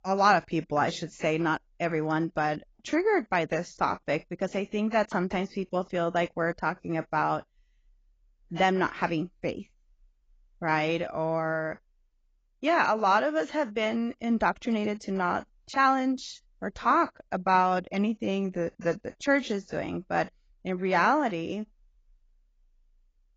a lot of people, I should say, not everyone, but triggered by this topic because I think that sometimes people feel like we're talking about them not having faith. Right? Or, yeah, a lot of us have been indoctrinated to not challenge or talk about anything that the, the church is doing. But in reality,